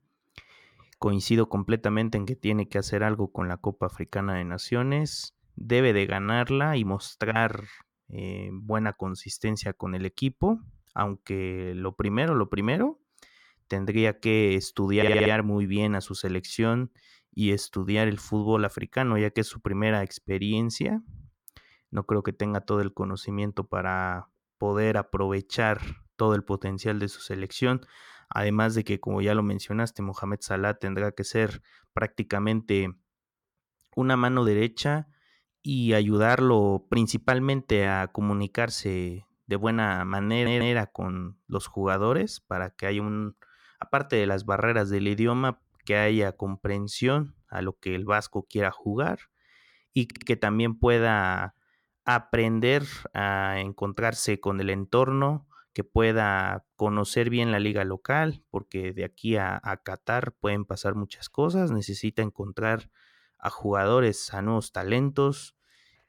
Coincido completamente en que tiene que hacer algo con la Copa Africana de Naciones. Debe de ganarla y mostrar eh, buena consistencia con el equipo. Aunque lo primero, lo primero, tendría que estudiar muy bien a su selección y estudiar el fútbol africano, ya que es su primera experiencia. No creo que tenga todo el conocimiento para poder aprovechar todo el potencial de su selección, además de que, como ya lo mencionaste, Mohamed Salah tendrá que ser prácticamente una mano derecha y ayudarlo principalmente a comunicarse de buena manera con los jugadores para que haya un, aparte de las barreras del idioma, que haya comprensión a lo que el vasco quiera jugar y que también pueda aprender a encontrarse con el entorno. Que pueda conocer bien la liga local, porque de aquí a, a Qatar pueden pasar muchas cosas, necesita encontrar a jugadores a nuevos talentos,